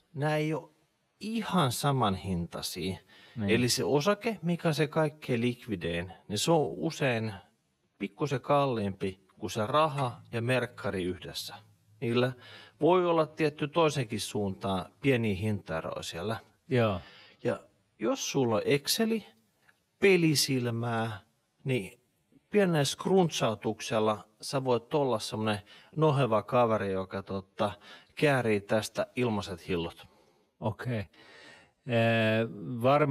nämä ei ole ihan saman hintaisia. Niin. Eli se osake, mikä on se kaikkein likvidein, niin se on usein. Pikku se kalliimpi kuin se raha ja merkkari yhdessä. Niillä voi olla tietty toisenkin suuntaan pieni hintaero siellä. Joo. Ja jos sulla on Excel-pelisilmää, niin pienellä skruntsautuksella sä voit olla semmoinen noheva kaveri, joka totta, käärii tästä ilmaiset hillot. Okei. Okay.